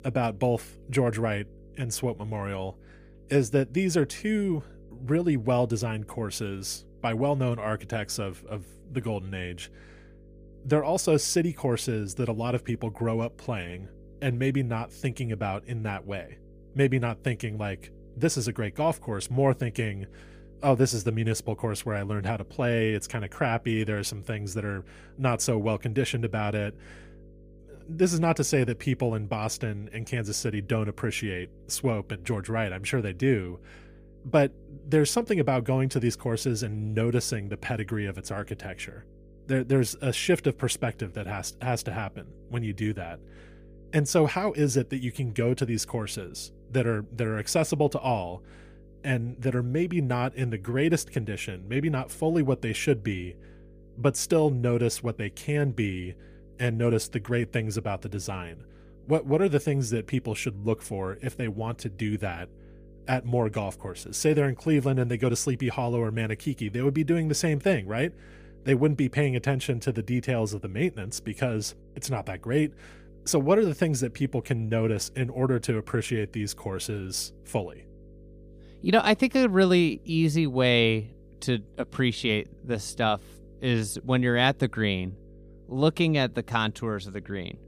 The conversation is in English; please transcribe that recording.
about both George Wright. And Swope Memorial is that these are two really well designed courses by well known architects of, of the golden age. They're also city courses that a lot of people grow up playing and maybe not thinking about in that way. Maybe not thinking like this is a great golf course, more thinking, oh, this is the municipal course where I learned how to play. It's kind of crappy. There are some things that are not so well conditioned about it. This is not to say that people in Boston and Kansas City don't appreciate Swope and George Wright. I'm sure they do. But there's something about going to these courses and noticing the pedigree of its architecture. There, there's a shift of perspective that has has to happen when you do that. And so how is it that you can go to these courses that are that are accessible to all and that are maybe not in the greatest condition, maybe not fully what they should be, but still notice what they can be and notice the great things about the design. What what are the things that people should look for if they want to do that at more golf courses? Say they're in Cleveland and they go to Sleepy Hollow or Manakiki. They would be doing the same thing, right? They wouldn't be paying attention to the details of the maintenance because it's not that great. So what are the things that people can notice in order to appreciate these courses fully? You know, I think a really easy way to appreciate this stuff is when you're at the green looking at the contours of the green